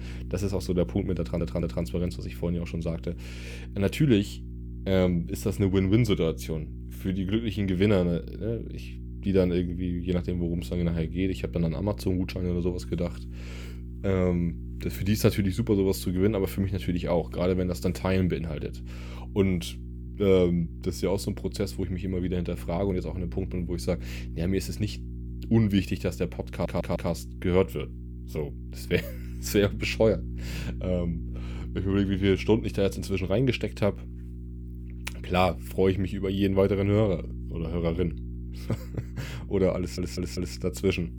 Das ist auch so der Punkt mit der Transparenz, was ich vorhin ja auch schon sagte. Äh, natürlich ähm, ist das eine Win-Win-Situation für die glücklichen Gewinner, ne? ich, die dann irgendwie, je nachdem worum es dann nachher geht, ich habe dann an Amazon-Gutscheine oder sowas gedacht. Ähm, für die ist es natürlich super, sowas zu gewinnen, aber für mich natürlich auch, gerade wenn das dann Teilen beinhaltet. Und ähm, das ist ja auch so ein Prozess, wo ich mich immer wieder hinterfrage und jetzt auch in Punkt bin, wo ich sage: Ja, mir ist es nicht unwichtig, dass der Podcast gehört wird. So, das wäre sehr wär ja bescheuert. Ähm, wenn ich überlege, wie viele Stunden ich da jetzt inzwischen reingesteckt habe. Klar, freue ich mich über jeden weiteren Hörer oder Hörerin oder alles dazwischen.